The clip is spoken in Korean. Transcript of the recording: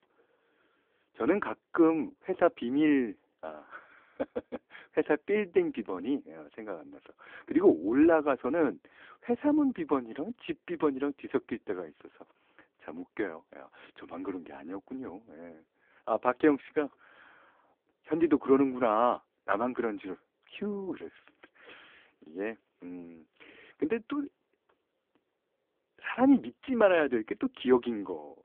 저는 가끔 회사 비밀 아, 회사 빌딩 비번이 야, 생각 안 나서 그리고 올라가서는 회사문 비번이랑 집 비번이랑 뒤섞일 때가 있어서 참웃겨요 저만 그런 게 아니었군요. 예. 아, 박계영 씨가 현지도 그러는구나. 나만 그런 줄. 휴 그랬습니다. 이게 음. 근데 또 사람이 믿지 말아야 될게또 기억인